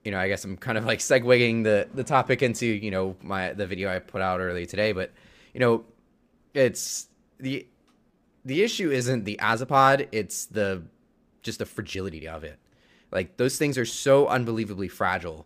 you know i guess i'm kind of like segwaying the, the topic into you know my the video i put out early today but you know it's the the issue isn't the azapod it's the just the fragility of it like those things are so unbelievably fragile